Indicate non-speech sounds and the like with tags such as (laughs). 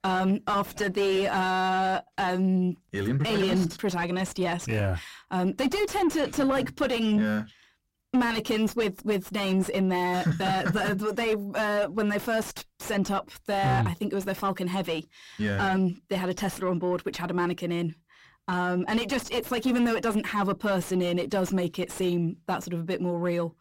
after the uh, um, alien, alien protagonist? protagonist. Yes, yeah. Um, they do tend to, to like putting yeah. mannequins with with names in there. Their, (laughs) their, their, they uh, when they first sent up their, mm. I think it was the Falcon Heavy. Yeah, um, they had a Tesla on board which had a mannequin in, um, and it just it's like even though it doesn't have a person in, it does make it seem that sort of a bit more real.